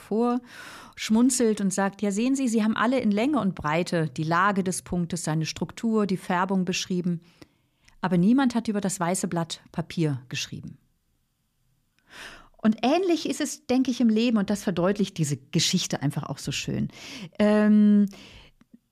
vor, schmunzelt und sagt: Ja, sehen Sie, Sie haben alle in Länge und Breite die Lage des Punktes, seine Struktur, die Färbung beschrieben, aber niemand hat über das weiße Blatt Papier geschrieben. Und ähnlich ist es, denke ich, im Leben, und das verdeutlicht diese Geschichte einfach auch so schön. Ähm,